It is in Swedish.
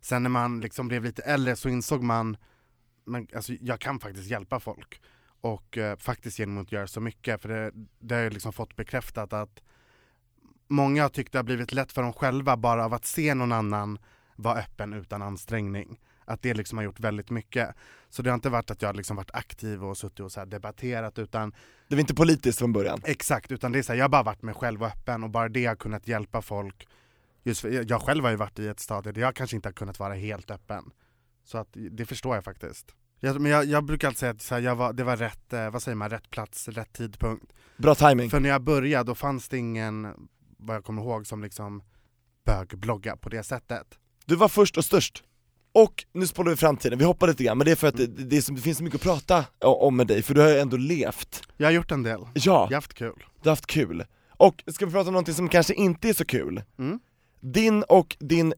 Sen när man liksom blev lite äldre så insåg man, man alltså, jag kan faktiskt hjälpa folk. Och eh, faktiskt genom att göra så mycket, för det, det har ju liksom fått bekräftat att Många har tyckt det har blivit lätt för dem själva bara av att se någon annan vara öppen utan ansträngning. Att det liksom har gjort väldigt mycket. Så det har inte varit att jag har liksom varit aktiv och suttit och så här debatterat utan.. Det var inte politiskt från början? Exakt, utan det är så här, jag har bara varit mig själv och öppen och bara det har kunnat hjälpa folk. Just jag själv har ju varit i ett stadie där jag kanske inte har kunnat vara helt öppen. Så att det förstår jag faktiskt. Jag, men jag, jag brukar alltid säga att så här, jag var, det var rätt, vad säger man, rätt plats, rätt tidpunkt. Bra timing. För när jag började då fanns det ingen vad jag kommer ihåg som liksom, bögblogga på det sättet. Du var först och störst. Och, nu spolar vi framtiden, vi hoppar lite grann. men det är för att det, är så, det finns så mycket att prata om med dig, för du har ju ändå levt. Jag har gjort en del, Ja. jag har haft kul. Du har haft kul. Och ska vi prata om någonting som kanske inte är så kul? Mm. Din och din